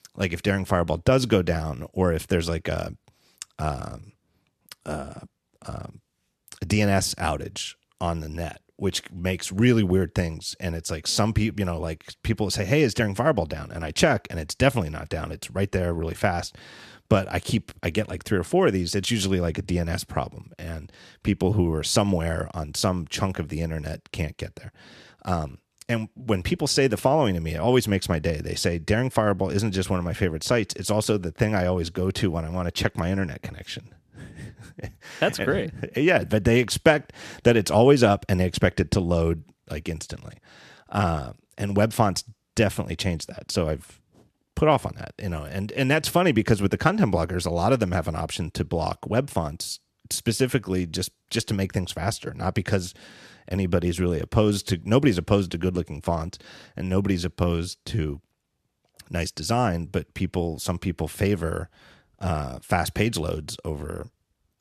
like if Daring Fireball does go down or if there's like a, a, a, a DNS outage on the net. Which makes really weird things. And it's like some people, you know, like people say, Hey, is Daring Fireball down? And I check and it's definitely not down. It's right there really fast. But I keep, I get like three or four of these. It's usually like a DNS problem. And people who are somewhere on some chunk of the internet can't get there. Um, and when people say the following to me, it always makes my day. They say, Daring Fireball isn't just one of my favorite sites, it's also the thing I always go to when I want to check my internet connection. that's great. Yeah, but they expect that it's always up and they expect it to load like instantly. Uh, and web fonts definitely change that. So I've put off on that, you know. And and that's funny because with the content bloggers, a lot of them have an option to block web fonts specifically just, just to make things faster, not because anybody's really opposed to, nobody's opposed to good looking fonts and nobody's opposed to nice design, but people, some people favor. Uh, fast page loads over,